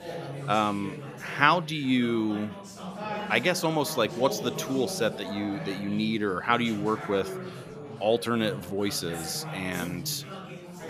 um, how do you? I guess almost like what's the tool set that you that you need, or how do you work with alternate voices and? Mm-hmm.